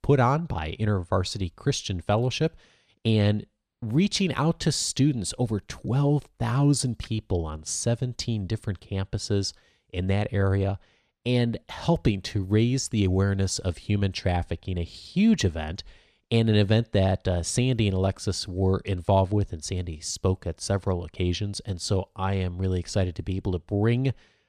Put on by InterVarsity Christian Fellowship, and reaching out to students over twelve thousand people on seventeen different campuses in that area, and helping to raise the awareness of human trafficking—a huge event—and an event that uh, Sandy and Alexis were involved with, and Sandy spoke at several occasions. And so, I am really excited to be able to bring